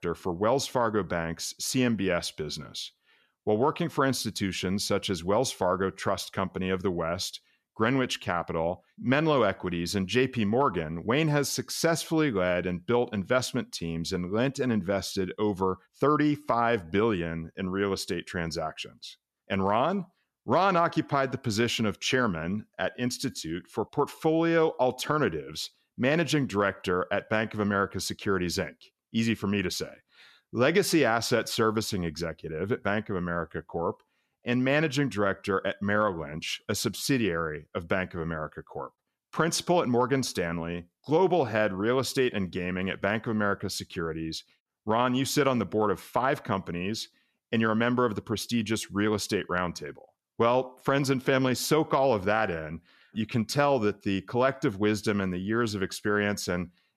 for Wells Fargo Bank's CMBS business. While working for institutions such as Wells Fargo Trust Company of the West, Greenwich Capital, Menlo Equities, and JP Morgan, Wayne has successfully led and built investment teams and lent and invested over 35 billion in real estate transactions. And Ron, Ron occupied the position of chairman at Institute for Portfolio Alternatives. Managing Director at Bank of America Securities Inc. Easy for me to say. Legacy Asset Servicing Executive at Bank of America Corp. And Managing Director at Merrill Lynch, a subsidiary of Bank of America Corp. Principal at Morgan Stanley, Global Head Real Estate and Gaming at Bank of America Securities. Ron, you sit on the board of five companies and you're a member of the prestigious Real Estate Roundtable. Well, friends and family, soak all of that in. You can tell that the collective wisdom and the years of experience and,